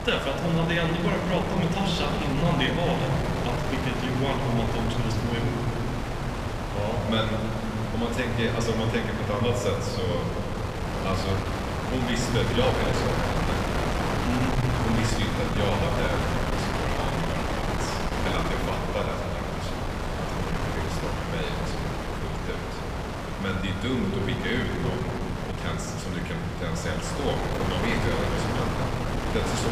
för att hon hade ändå börjat prata med Tarzan innan det valet. Att skicka ut Johan om att de skulle stå ihop. Ja men om man tänker, alltså, om man tänker på ett annat sätt så, alltså, hon visste ju att jag ville stå med henne. Mm. Hon visste ju inte att jag hade liksom, några aningar om att, eller att jag fattade att hon inte, att hon inte ville stå med mig liksom, fullt ut. Men det är dumt att skicka ut någon potens- som du kan potentiellt stå med. För man vet ju aldrig vad som händer. Plötsligt så